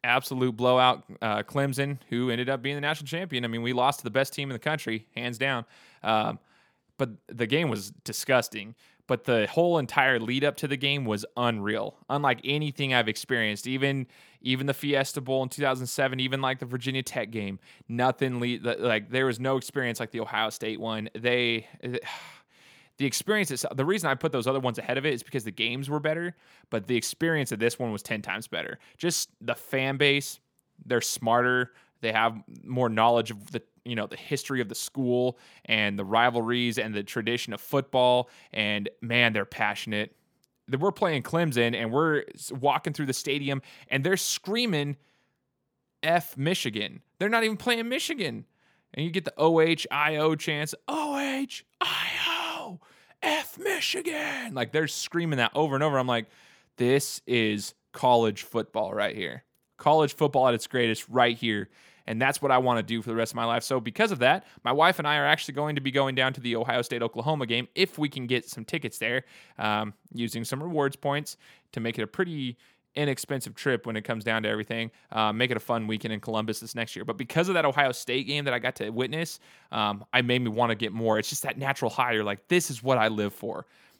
absolute blowout. Uh, Clemson, who ended up being the national champion. I mean, we lost to the best team in the country, hands down, uh, but the game was disgusting but the whole entire lead up to the game was unreal unlike anything i've experienced even even the fiesta bowl in 2007 even like the virginia tech game nothing lead, like there was no experience like the ohio state one they the experience itself, the reason i put those other ones ahead of it is because the games were better but the experience of this one was 10 times better just the fan base they're smarter they have more knowledge of the, you know, the history of the school and the rivalries and the tradition of football. And man, they're passionate. We're playing Clemson, and we're walking through the stadium, and they're screaming "F Michigan." They're not even playing Michigan, and you get the O H I O chance. F Michigan. Like they're screaming that over and over. I'm like, this is college football right here. College football at its greatest, right here. And that's what I want to do for the rest of my life. So, because of that, my wife and I are actually going to be going down to the Ohio State Oklahoma game if we can get some tickets there, um, using some rewards points to make it a pretty inexpensive trip when it comes down to everything. Uh, make it a fun weekend in Columbus this next year. But because of that Ohio State game that I got to witness, um, I made me want to get more. It's just that natural hire. Like, this is what I live for.